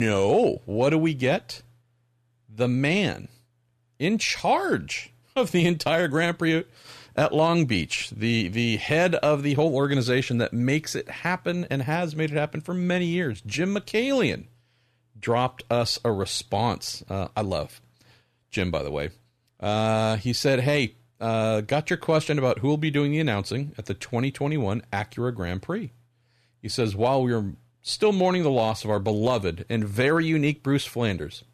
What do we get? The man. In charge of the entire Grand Prix at Long Beach, the, the head of the whole organization that makes it happen and has made it happen for many years, Jim McCalion, dropped us a response. Uh, I love Jim, by the way. Uh, he said, Hey, uh, got your question about who will be doing the announcing at the 2021 Acura Grand Prix. He says, While we're still mourning the loss of our beloved and very unique Bruce Flanders,